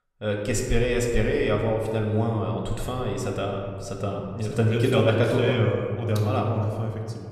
Qu'espérer, espérer et avoir au final moins en toute fin et ça t'a, ça t'a, ça t'a du métier de euh, en dernier voilà. moment à la fin effectivement.